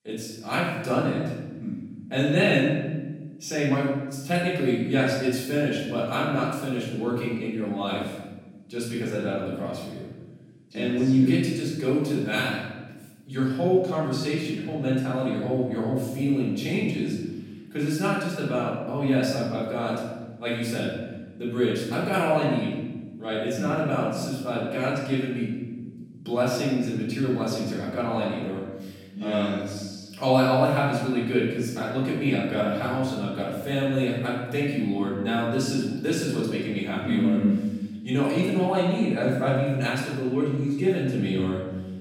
it's i've done it hmm. and then say my technically yes it's finished but i'm not finished working in your life just because i died on the cross for you Jeez, and when you yeah. get to just go to that your whole conversation your whole mentality your whole your whole feeling changes because it's not just about oh yes I'm, i've got like you said the bridge i've got all i need right it's hmm. not about hmm. uh, god's given me Blessings and material blessings. Here, I've got all I need, or um, yes. all I all I have is really good. Because I look at me, I've got a house and I've got a family. I thank you, Lord. Now this is this is what's making me happy. Mm. Or you know, even all I need, I've have even asked of the Lord and He's given to me. Or